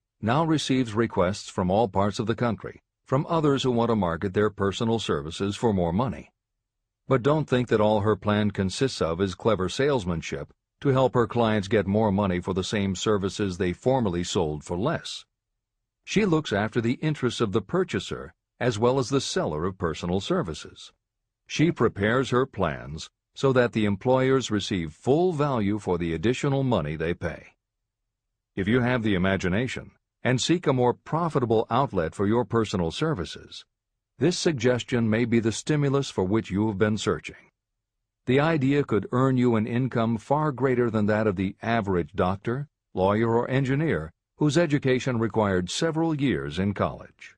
now receives requests from all parts of the country from others who want to market their personal services for more money. But don't think that all her plan consists of is clever salesmanship to help her clients get more money for the same services they formerly sold for less. She looks after the interests of the purchaser as well as the seller of personal services. She prepares her plans so that the employers receive full value for the additional money they pay. If you have the imagination and seek a more profitable outlet for your personal services, this suggestion may be the stimulus for which you have been searching. The idea could earn you an income far greater than that of the average doctor, lawyer, or engineer whose education required several years in college.